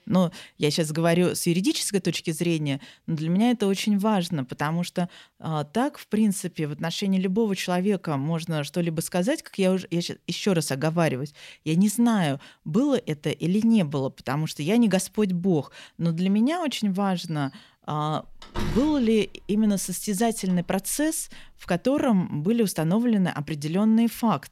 Но я сейчас говорю с юридической точки зрения, но для меня это очень важно, потому что так, в принципе, в отношении любого человека можно что-либо сказать, как я уже я еще раз оговариваюсь: я не знаю, было это или не было, потому что я не Господь Бог. Но для меня очень важно был ли именно состязательный процесс, в котором были установлены определенные